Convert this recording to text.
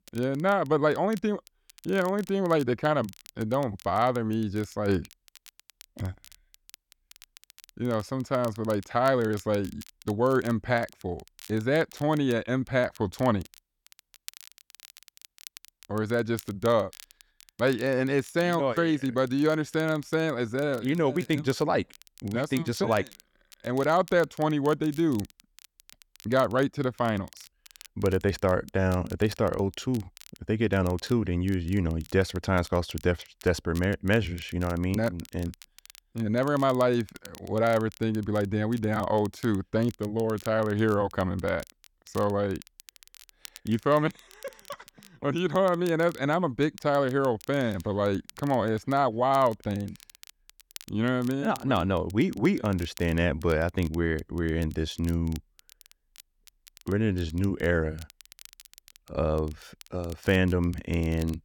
Yeah, nah, but like only thing, yeah, only thing like that kind of don't bother me. Just like you know, sometimes with like Tyler, it's like the word impactful. Is that twenty an impactful twenty? Or is that just a dub? Like, and it sounds crazy, yeah. but do you understand what I'm saying? Is that is you know that, we think that, just alike. We think just alike. And without that twenty, what they do, got right to the finals. But if they start down, if they start 0-2, if they get down 0-2, then you you know desperate times calls for def- desperate me- measures. You know what I mean? Not, and and... You know, never in my life would I ever think it'd be like, damn, we down 0-2. Thank the Lord, Tyler Hero coming back. So like, you feel me? You know what I mean, and, that's, and I'm a big Tyler Hero fan, but like, come on, it's not wild thing. You know what I mean? No, no, no. We we understand that, but I think we're we're in this new we're in this new era of uh, fandom, and